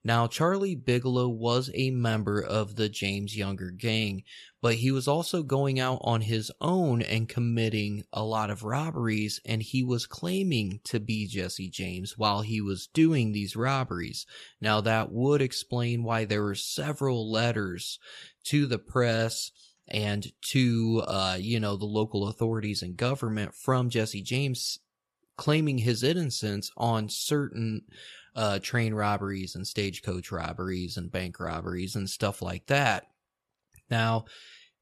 now charlie bigelow was a member of the james younger gang but he was also going out on his own and committing a lot of robberies and he was claiming to be jesse james while he was doing these robberies now that would explain why there were several letters to the press and to uh, you know the local authorities and government from jesse james Claiming his innocence on certain uh, train robberies and stagecoach robberies and bank robberies and stuff like that. Now,